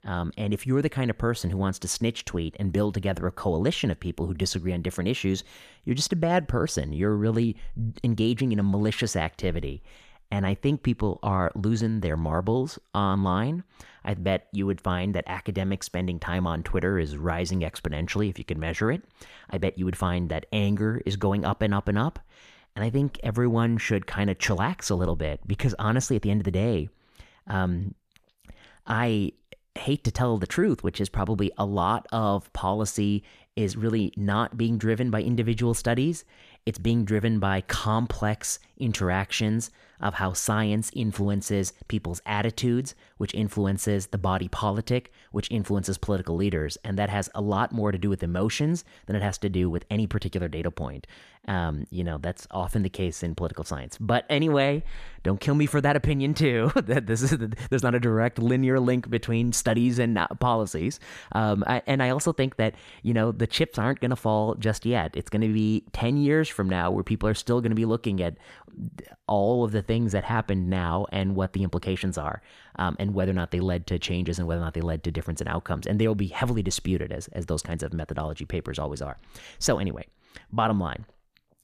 Um, and if you're the kind of person who wants to snitch tweet and build together a coalition of people who disagree on different issues, you're just a bad person. You're really engaging in a malicious activity. And I think people are losing their marbles online. I bet you would find that academic spending time on Twitter is rising exponentially, if you can measure it. I bet you would find that anger is going up and up and up. And I think everyone should kind of chillax a little bit because honestly, at the end of the day, um, I hate to tell the truth, which is probably a lot of policy is really not being driven by individual studies. It's being driven by complex interactions of how science influences people's attitudes, which influences the body politic, which influences political leaders, and that has a lot more to do with emotions than it has to do with any particular data point. Um, you know that's often the case in political science. But anyway, don't kill me for that opinion too. That this is that there's not a direct linear link between studies and policies. Um, I, and I also think that you know the chips aren't going to fall just yet. It's going to be ten years from now where people are still going to be looking at all of the. Things things that happen now and what the implications are um, and whether or not they led to changes and whether or not they led to difference in outcomes and they will be heavily disputed as, as those kinds of methodology papers always are so anyway bottom line